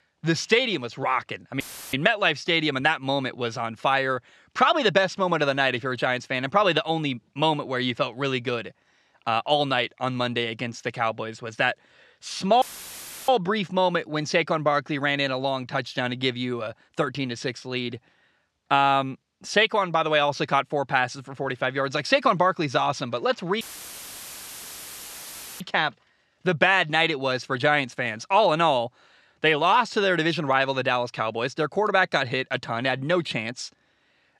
The stadium was rocking. I mean, MetLife Stadium, and that moment was on fire. Probably the best moment of the night, if you're a Giants fan, and probably the only moment where you felt really good uh, all night on Monday against the Cowboys was that small, brief moment when Saquon Barkley ran in a long touchdown to give you a 13 to six lead. Um, Saquon, by the way, also caught four passes for 45 yards. Like Saquon Barkley's awesome, but let's recap the bad night it was for Giants fans. All in all. They lost to their division rival the Dallas Cowboys. Their quarterback got hit a ton, had no chance.